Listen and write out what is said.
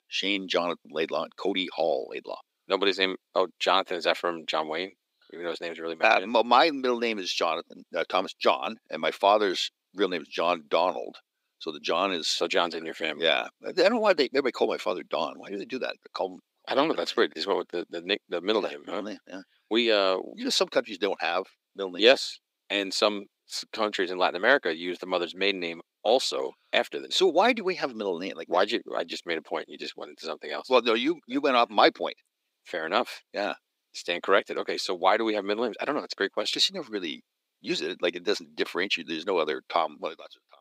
Shane, Jonathan, Laidlaw, and Cody, Hall, Laidlaw. Nobody's name. Oh, Jonathan, is that from John Wayne? Even though his name is really bad. Well, uh, my middle name is Jonathan, uh, Thomas John, and my father's real name is John Donald. So the John is. So John's in your family. Yeah. I don't know why they. Everybody called my father Don. Why do they do that? call them, I don't know. That's weird. He's what with the the, the nick yeah, huh? middle name. Yeah. We. Uh, you know, some countries don't have middle names. Yes. And some countries in latin america use the mother's maiden name also after this. so why do we have a middle name like why did you i just made a point point? you just went into something else well no you you went off my point fair enough yeah stand corrected okay so why do we have middle names i don't know it's a great question just you never really use it like it doesn't differentiate there's no other tom